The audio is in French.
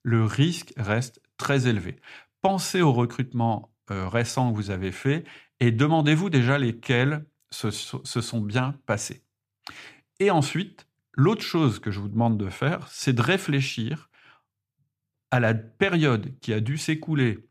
le risque reste très élevé. Pensez au recrutement récent que vous avez fait et demandez-vous déjà lesquels se sont bien passés. Et ensuite, L'autre chose que je vous demande de faire, c'est de réfléchir à la période qui a dû s'écouler